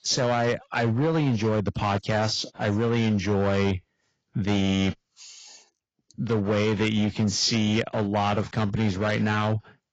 So I I really enjoy the podcast. I really enjoy the the way that you can see a lot of companies right now